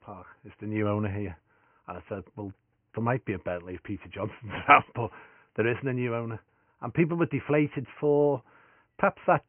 park It's the new owner here And I said, well there might be a Bentley if Peter Johnson's around But there isn't a new owner and people were deflated for perhaps that